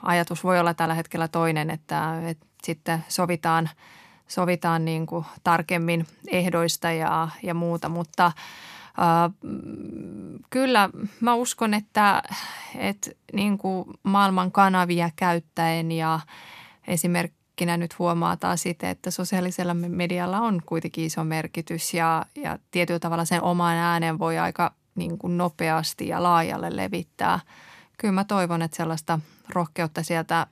ajatus voi olla tällä hetkellä toinen, että, että sitten sovitaan, sovitaan niin kuin tarkemmin ehdoista ja, ja muuta. Mutta äh, kyllä mä uskon, että, että, että niin kuin maailman kanavia käyttäen ja esimerkkinä nyt taas sitten, että sosiaalisella medialla on kuitenkin iso merkitys. Ja, ja tietyllä tavalla sen oman äänen voi aika niin kuin nopeasti ja laajalle levittää. Kyllä, mä toivon, että sellaista rohkeutta sieltä